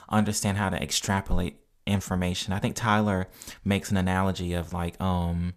understand how to extrapolate information i think tyler makes an analogy of like um